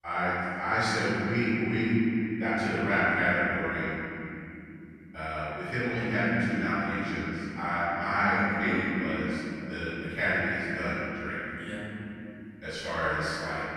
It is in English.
I I said well, we, when we we got to the rap category, uh, with him only having two nominations, I my opinion was the Academy is done with Drake. Yeah. As far as like